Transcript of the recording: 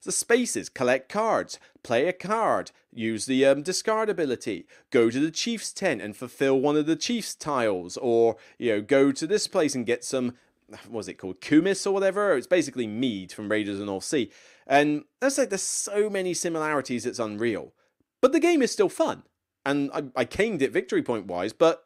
the spaces collect cards, play a card, use the um, discard ability, go to the chief's tent and fulfil one of the chief's tiles, or you know, go to this place and get some. What was it called kumis or whatever it's basically mead from raiders of the north sea and that's like there's so many similarities it's unreal but the game is still fun and i, I caned it victory point wise but